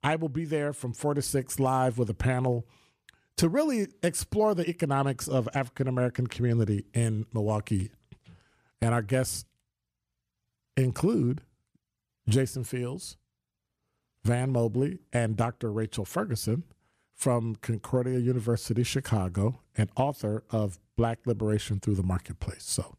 i will be there from 4 to 6 live with a panel to really explore the economics of african-american community in milwaukee. and our guests include jason fields, van mobley, and dr. rachel ferguson from concordia university chicago and author of black liberation through the marketplace. so